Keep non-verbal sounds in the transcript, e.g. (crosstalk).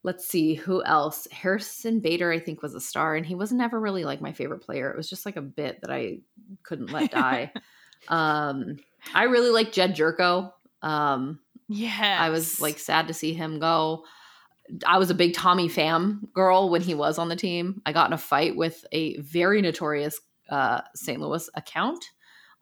let's see who else. Harrison Bader, I think, was a star, and he was never really like my favorite player. It was just like a bit that I couldn't let die. (laughs) um, I really like Jed Jerko. Um, yeah i was like sad to see him go i was a big tommy fam girl when he was on the team i got in a fight with a very notorious uh, st louis account